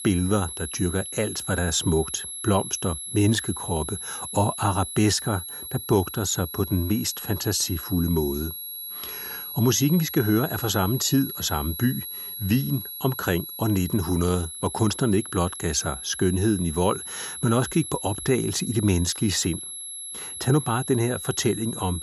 billeder, der dyrker alt, hvad der er smukt. Blomster, menneskekroppe og arabesker, der bugter sig på den mest fantasifulde måde. Og musikken, vi skal høre, er fra samme tid og samme by, Wien omkring år 1900, hvor kunstnerne ikke blot gav sig skønheden i vold, men også gik på opdagelse i det menneskelige sind. Tag nu bare den her fortælling om